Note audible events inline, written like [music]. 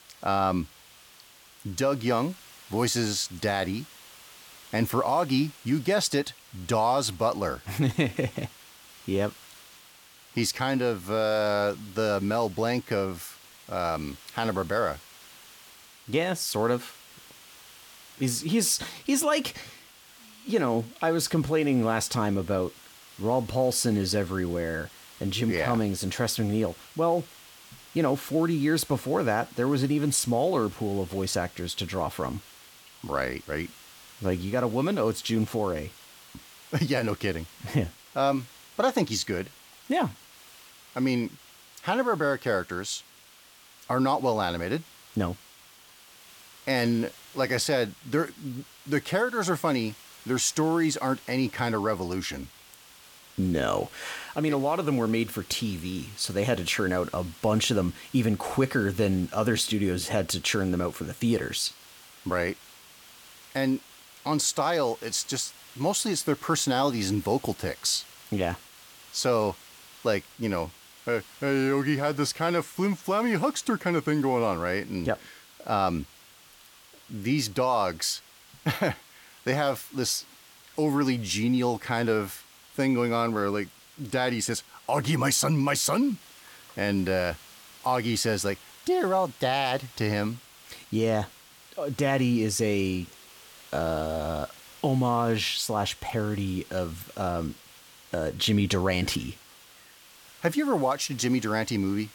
um, Doug Young voices Daddy, and for Augie, you guessed it, Dawes Butler. [laughs] yep, he's kind of uh, the Mel Blanc of um, Hanna Barbera. Yes, yeah, sort of. He's, he's, he's like, you know, I was complaining last time about Rob Paulson is everywhere and Jim yeah. Cummings and Tress McNeil. Well, you know, 40 years before that, there was an even smaller pool of voice actors to draw from. Right, right. Like, you got a woman? Oh, it's June 4A. [laughs] yeah, no kidding. Yeah. [laughs] um, but I think he's good. Yeah. I mean, Hanna-Barbera characters are not well animated. No. And... Like I said, the characters are funny. Their stories aren't any kind of revolution. No. I mean, it, a lot of them were made for TV, so they had to churn out a bunch of them even quicker than other studios had to churn them out for the theaters. Right. And on style, it's just, mostly it's their personalities and vocal tics. Yeah. So, like, you know, hey, hey Yogi had this kind of flim-flammy huckster kind of thing going on, right? And yep. Um... These dogs, [laughs] they have this overly genial kind of thing going on where, like, Daddy says, "Augie, my son, my son," and uh, Augie says, "like, dear old Dad" to him. Yeah, Daddy is a uh homage slash parody of um, uh Jimmy Durante. Have you ever watched a Jimmy Durante movie?